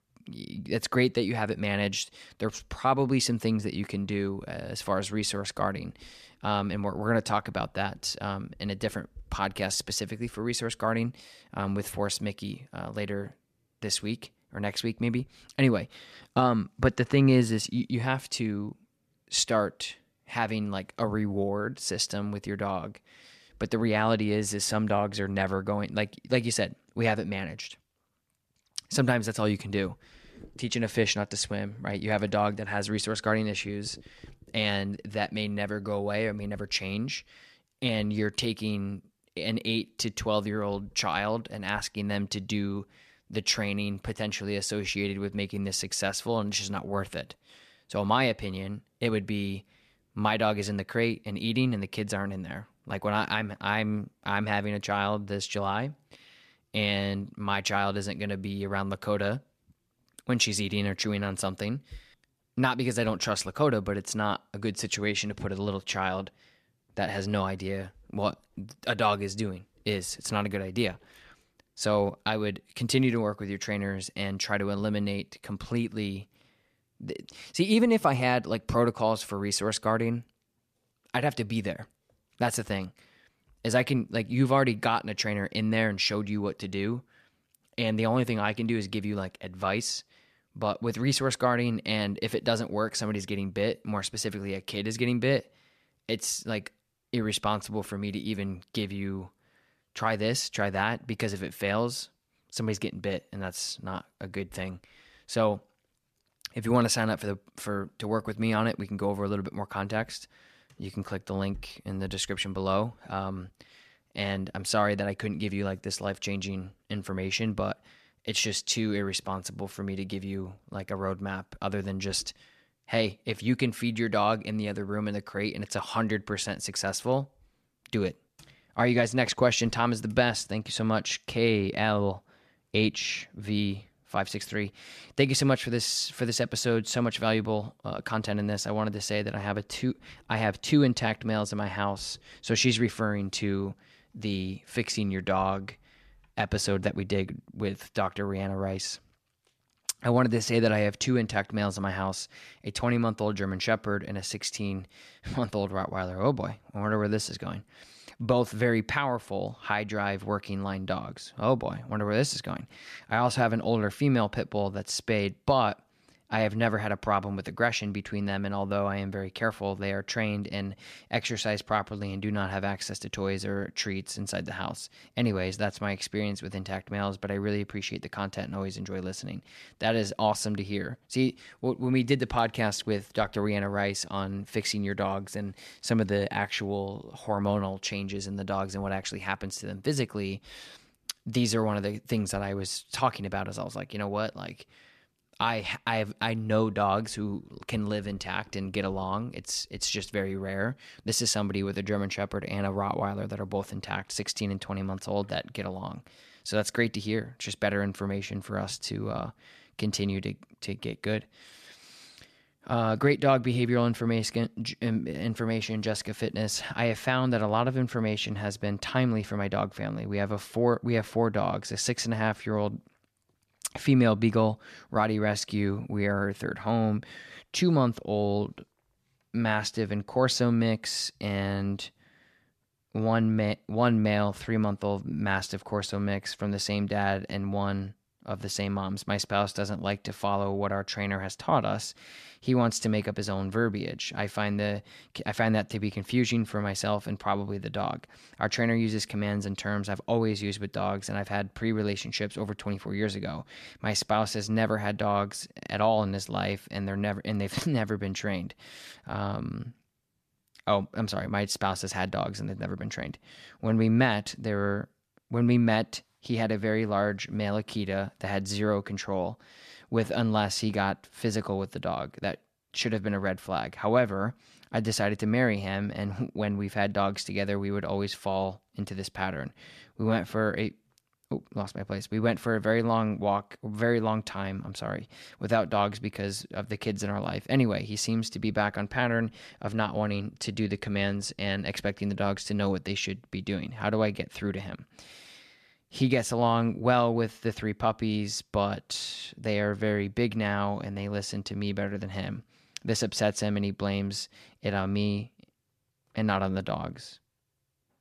it's great that you have it managed. There's probably some things that you can do as far as resource guarding um, and we're, we're going to talk about that um, in a different podcast specifically for resource guarding um, with force mickey uh, later this week or next week maybe anyway um, but the thing is is you, you have to start having like a reward system with your dog but the reality is is some dogs are never going like like you said we have it managed. Sometimes that's all you can do. Teaching a fish not to swim, right? You have a dog that has resource guarding issues and that may never go away or may never change. And you're taking an eight to twelve year old child and asking them to do the training potentially associated with making this successful and it's just not worth it. So in my opinion, it would be my dog is in the crate and eating and the kids aren't in there. Like when I, I'm I'm I'm having a child this July and my child isn't going to be around lakota when she's eating or chewing on something not because i don't trust lakota but it's not a good situation to put a little child that has no idea what a dog is doing is it's not a good idea so i would continue to work with your trainers and try to eliminate completely see even if i had like protocols for resource guarding i'd have to be there that's the thing is i can like you've already gotten a trainer in there and showed you what to do and the only thing i can do is give you like advice but with resource guarding and if it doesn't work somebody's getting bit more specifically a kid is getting bit it's like irresponsible for me to even give you try this try that because if it fails somebody's getting bit and that's not a good thing so if you want to sign up for the for to work with me on it we can go over a little bit more context you can click the link in the description below, um, and I'm sorry that I couldn't give you like this life-changing information, but it's just too irresponsible for me to give you like a roadmap other than just, hey, if you can feed your dog in the other room in the crate and it's a hundred percent successful, do it. Are right, you guys next question? Tom is the best. Thank you so much. K L H V. Five six three. Thank you so much for this for this episode. So much valuable uh, content in this. I wanted to say that I have a two. I have two intact males in my house. So she's referring to the fixing your dog episode that we did with Dr. Rihanna Rice. I wanted to say that I have two intact males in my house: a twenty-month-old German Shepherd and a sixteen-month-old Rottweiler. Oh boy, I wonder where this is going. Both very powerful high drive working line dogs. Oh boy, I wonder where this is going. I also have an older female pit bull that's spayed, but i have never had a problem with aggression between them and although i am very careful they are trained and exercise properly and do not have access to toys or treats inside the house anyways that's my experience with intact males but i really appreciate the content and always enjoy listening that is awesome to hear see when we did the podcast with dr rihanna rice on fixing your dogs and some of the actual hormonal changes in the dogs and what actually happens to them physically these are one of the things that i was talking about as i was like you know what like I have, I know dogs who can live intact and get along. It's, it's just very rare. This is somebody with a German Shepherd and a Rottweiler that are both intact, 16 and 20 months old that get along. So that's great to hear it's just better information for us to, uh, continue to, to get good, uh, great dog behavioral information, information, Jessica fitness. I have found that a lot of information has been timely for my dog family. We have a four, we have four dogs, a six and a half year old. Female Beagle, Roddy Rescue. We are her third home. Two month old Mastiff and Corso mix, and one ma- one male three month old Mastiff Corso mix from the same dad, and one. Of the same moms, my spouse doesn't like to follow what our trainer has taught us. He wants to make up his own verbiage i find the I find that to be confusing for myself and probably the dog. Our trainer uses commands and terms I've always used with dogs and I've had pre relationships over twenty four years ago. My spouse has never had dogs at all in his life, and they're never and they've never been trained um, Oh, I'm sorry, my spouse has had dogs, and they've never been trained when we met there were when we met. He had a very large male Akita that had zero control, with unless he got physical with the dog, that should have been a red flag. However, I decided to marry him, and when we've had dogs together, we would always fall into this pattern. We went for a—oh, lost my place. We went for a very long walk, very long time. I'm sorry. Without dogs because of the kids in our life. Anyway, he seems to be back on pattern of not wanting to do the commands and expecting the dogs to know what they should be doing. How do I get through to him? he gets along well with the three puppies but they are very big now and they listen to me better than him this upsets him and he blames it on me and not on the dogs